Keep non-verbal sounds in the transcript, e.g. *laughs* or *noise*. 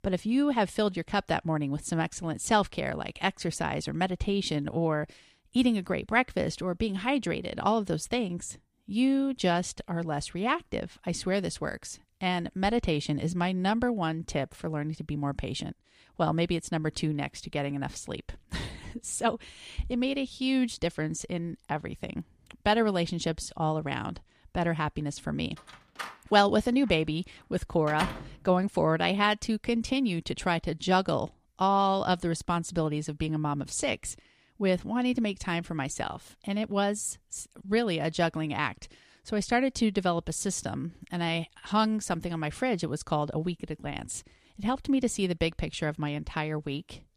But if you have filled your cup that morning with some excellent self care, like exercise or meditation or Eating a great breakfast or being hydrated, all of those things, you just are less reactive. I swear this works. And meditation is my number one tip for learning to be more patient. Well, maybe it's number two next to getting enough sleep. *laughs* so it made a huge difference in everything. Better relationships all around, better happiness for me. Well, with a new baby, with Cora going forward, I had to continue to try to juggle all of the responsibilities of being a mom of six. With wanting to make time for myself. And it was really a juggling act. So I started to develop a system and I hung something on my fridge. It was called A Week at a Glance. It helped me to see the big picture of my entire week